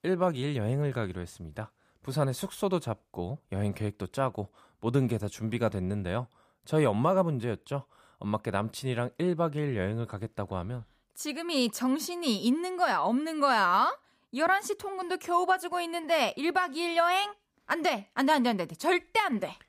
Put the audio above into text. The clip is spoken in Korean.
1박 2일 여행을 가기로 했습니다. 부산에 숙소도 잡고, 여행 계획도 짜고, 모든 게다 준비가 됐는데요. 저희 엄마가 문제였죠. 엄마께 남친이랑 1박 2일 여행을 가겠다고 하면, 지금 이 정신이 있는 거야 없는 거야? 11시 통근도 겨우 봐주고 있는데 1박 2일 여행? 안 돼! 안돼안돼안 돼, 안 돼, 안 돼! 절대 안 돼!